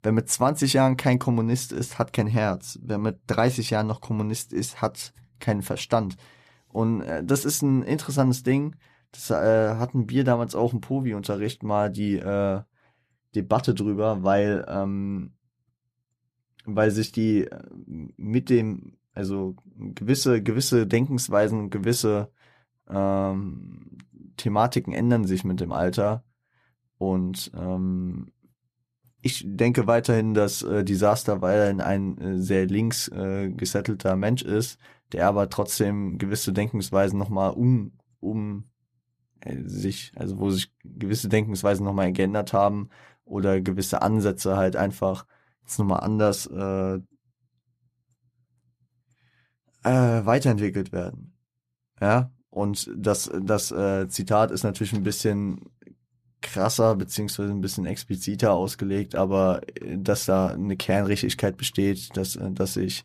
wer mit 20 Jahren kein Kommunist ist, hat kein Herz, wer mit 30 Jahren noch Kommunist ist, hat keinen Verstand. Und das ist ein interessantes Ding. Das äh, hatten wir damals auch im Povi Unterricht mal die äh, Debatte drüber, weil ähm, weil sich die äh, mit dem also gewisse gewisse Denkensweisen, gewisse ähm, Thematiken ändern sich mit dem Alter. Und ähm, ich denke weiterhin, dass äh, Desaster weiterhin ein äh, sehr links äh, gesettelter Mensch ist, der aber trotzdem gewisse Denkensweisen nochmal um, um äh, sich, also wo sich gewisse Denkensweisen nochmal geändert haben, oder gewisse Ansätze halt einfach jetzt nochmal anders äh, äh, weiterentwickelt werden. Ja, und das, das äh, Zitat ist natürlich ein bisschen krasser beziehungsweise ein bisschen expliziter ausgelegt, aber dass da eine Kernrichtigkeit besteht, dass dass ich